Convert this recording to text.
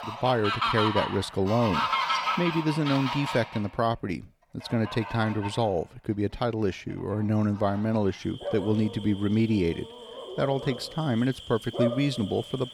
the buyer to carry that risk alone. Maybe there's a known defect in the property that's going to take time to resolve. It could be a title issue or a known environmental issue that will need to be remediated. That all takes time, and it's perfectly reasonable for the